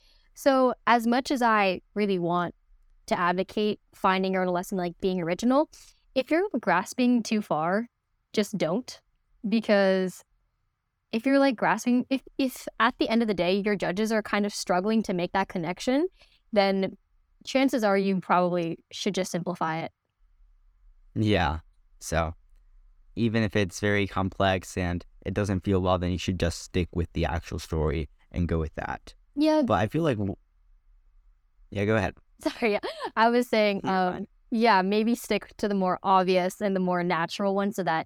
So as much as I really want to advocate finding your own lesson like being original, if you're grasping too far, just don't. Because if you're like grasping if, if at the end of the day your judges are kind of struggling to make that connection, then chances are you probably should just simplify it. Yeah. So even if it's very complex and it doesn't feel well, then you should just stick with the actual story and go with that. Yeah. But I feel like. Yeah, go ahead. Sorry. I was saying, yeah, uh, yeah maybe stick to the more obvious and the more natural one so that